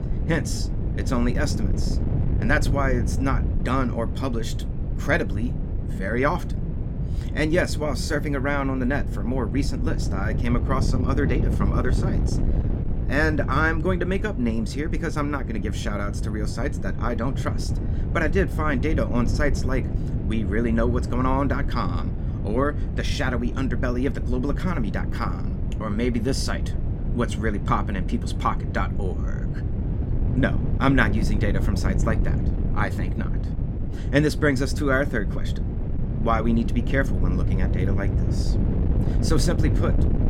hence it's only estimates and that's why it's not done or published credibly very often and yes while surfing around on the net for a more recent lists i came across some other data from other sites and i'm going to make up names here because i'm not going to give shout-outs to real sites that i don't trust but i did find data on sites like we really know what's going com or the shadowy underbelly of the global com or maybe this site What's really popping in peoplespocket.org? No, I'm not using data from sites like that. I think not. And this brings us to our third question why we need to be careful when looking at data like this. So, simply put,